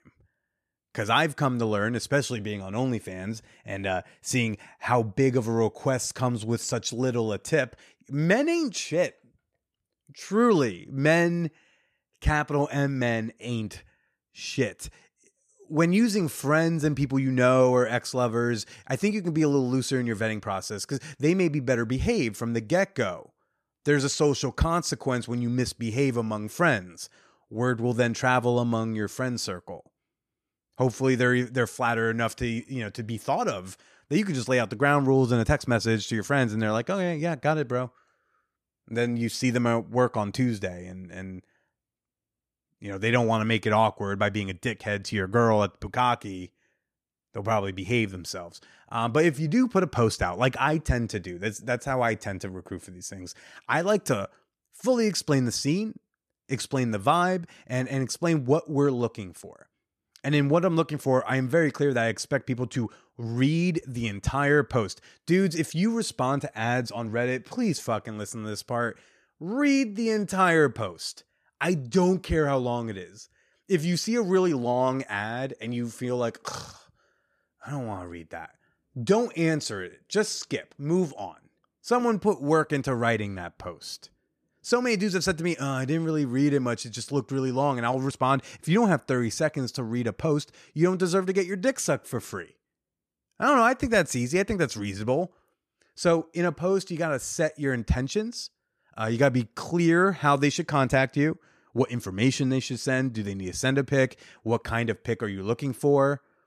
Because I've come to learn, especially being on OnlyFans and uh, seeing how big of a request comes with such little a tip, men ain't shit. Truly, men. Capital M men ain't shit. When using friends and people you know or ex-lovers, I think you can be a little looser in your vetting process because they may be better behaved from the get-go. There's a social consequence when you misbehave among friends. Word will then travel among your friend circle. Hopefully they're they're flatter enough to, you know, to be thought of that you can just lay out the ground rules in a text message to your friends and they're like, oh yeah, yeah, got it, bro. And then you see them at work on Tuesday and and you know, they don't want to make it awkward by being a dickhead to your girl at the Pukaki. They'll probably behave themselves. Um, but if you do put a post out, like I tend to do, that's, that's how I tend to recruit for these things. I like to fully explain the scene, explain the vibe, and, and explain what we're looking for. And in what I'm looking for, I am very clear that I expect people to read the entire post. Dudes, if you respond to ads on Reddit, please fucking listen to this part. Read the entire post. I don't care how long it is. If you see a really long ad and you feel like, I don't want to read that, don't answer it. Just skip, move on. Someone put work into writing that post. So many dudes have said to me, oh, I didn't really read it much. It just looked really long. And I'll respond, if you don't have 30 seconds to read a post, you don't deserve to get your dick sucked for free. I don't know. I think that's easy. I think that's reasonable. So in a post, you got to set your intentions. Uh, you got to be clear how they should contact you what information they should send do they need to send a pick what kind of pick are you looking for